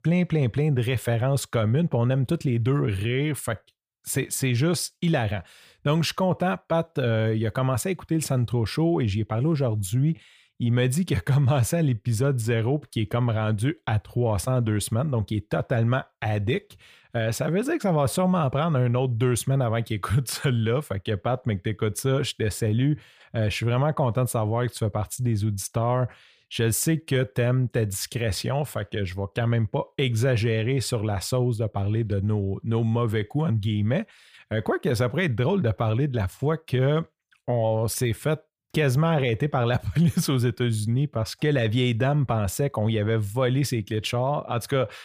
plein, plein, plein de références communes, puis on aime toutes les deux rire. Fait que c'est, c'est juste hilarant. Donc, je suis content. Pat, euh, il a commencé à écouter le sound trop et j'y ai parlé aujourd'hui. Il m'a dit qu'il a commencé à l'épisode zéro qui qu'il est comme rendu à 302 semaines, donc il est totalement addict. Euh, ça veut dire que ça va sûrement prendre un autre deux semaines avant qu'il écoute ça-là. Fait que Pat, mais que tu ça, je te salue. Euh, je suis vraiment content de savoir que tu fais partie des auditeurs. Je sais que tu ta discrétion, fait que je ne vais quand même pas exagérer sur la sauce de parler de nos, nos mauvais coups entre guillemets. Quoique, ça pourrait être drôle de parler de la fois que on s'est fait Quasiment arrêté par la police aux États-Unis parce que la vieille dame pensait qu'on y avait volé ses clés de char. En tout cas, il